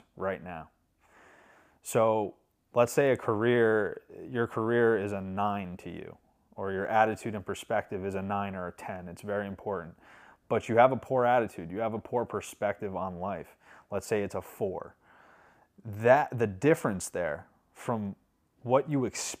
right now. So let's say a career your career is a 9 to you or your attitude and perspective is a 9 or a 10 it's very important but you have a poor attitude you have a poor perspective on life let's say it's a 4 that the difference there from what you